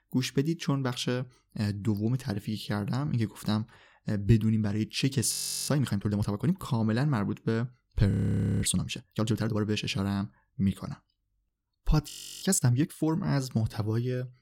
گوش بدید چون بخش دوم تعریفی کردم اینکه گفتم بدونیم برای چه کسایی میخوایم تولید محتوا کنیم کاملا مربوط به پرسونا میشه که حالا جلوتر دوباره بهش اشاره میکنم پادکست هم یک فرم از محتوای